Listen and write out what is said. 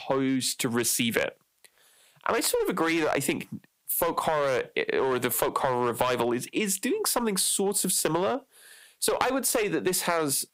to receive it. And I sort of agree that I think folk horror or the folk horror revival is is doing something sort of similar so i would say that this has